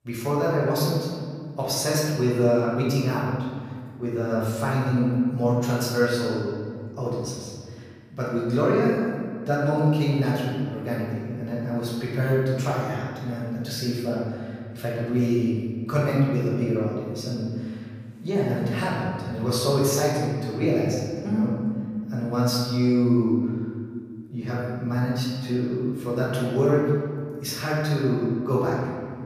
before that i wasn't obsessed with uh, reaching out with uh, finding more transversal audiences but with gloria that moment came naturally, organically, and I was prepared to try it out, you know, and, and to see if, uh, if, I could really connect with a bigger audience. And yeah, and it happened, and it was so exciting to realize that, you mm-hmm. know. And once you, you have managed to for that to work, it's hard to go back.